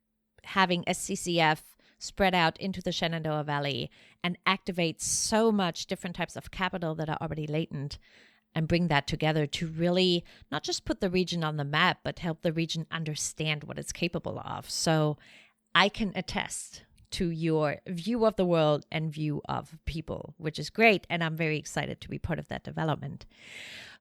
having SCCF spread out into the Shenandoah Valley and activate so much different types of capital that are already latent and bring that together to really not just put the region on the map, but help the region understand what it's capable of. So I can attest. To your view of the world and view of people, which is great. And I'm very excited to be part of that development.